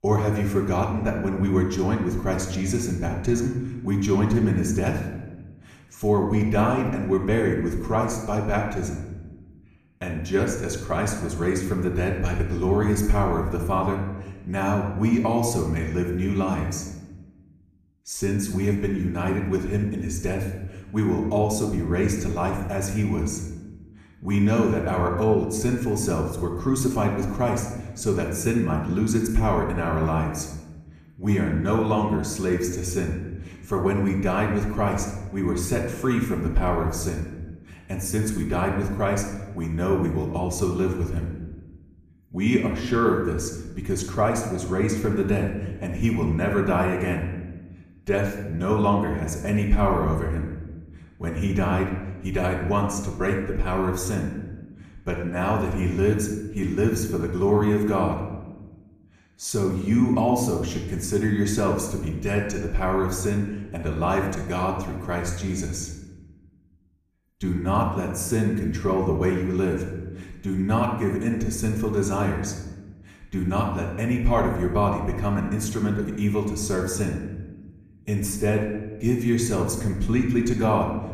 or have you forgotten that when we were joined with Christ Jesus in baptism we joined him in his death for we died and were buried with Christ by baptism and just as Christ was raised from the dead by the glorious power of the Father, now we also may live new lives. Since we have been united with Him in His death, we will also be raised to life as He was. We know that our old sinful selves were crucified with Christ so that sin might lose its power in our lives. We are no longer slaves to sin, for when we died with Christ, we were set free from the power of sin. And since we died with Christ, we know we will also live with him. We are sure of this because Christ was raised from the dead, and he will never die again. Death no longer has any power over him. When he died, he died once to break the power of sin. But now that he lives, he lives for the glory of God. So you also should consider yourselves to be dead to the power of sin and alive to God through Christ Jesus. Do not let sin control the way you live. Do not give in to sinful desires. Do not let any part of your body become an instrument of evil to serve sin. Instead, give yourselves completely to God,